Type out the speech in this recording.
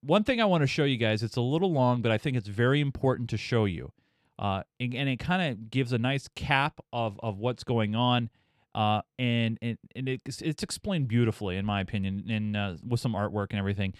one thing I want to show you guys, it's a little long, but I think it's very important to show you, uh, and, and it kind of gives a nice cap of, of what's going on, uh, and and it, it's explained beautifully, in my opinion, in uh, with some artwork and everything.